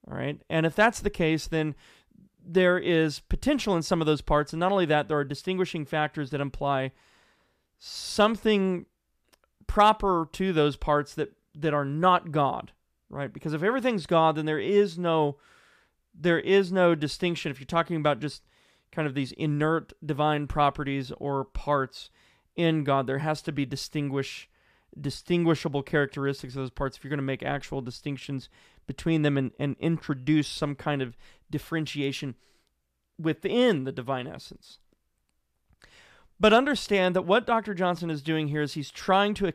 all right and if that's the case then there is potential in some of those parts and not only that there are distinguishing factors that imply something proper to those parts that, that are not god right because if everything's god then there is no there is no distinction if you're talking about just kind of these inert divine properties or parts in god there has to be distinguish distinguishable characteristics of those parts if you're going to make actual distinctions between them and and introduce some kind of differentiation within the divine essence. But understand that what Dr. Johnson is doing here is he's trying to